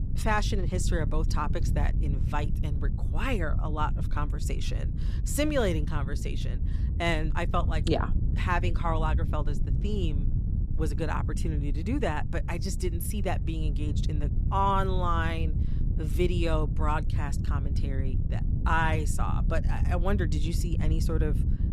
Fashion and history are both topics that invite and require a lot of conversation, simulating conversation. And I felt like yeah. having Karl Lagerfeld as the theme was a good opportunity to do that. But I just didn't see that being engaged in the online video broadcast commentary that I saw. But I, I wonder did you see any sort of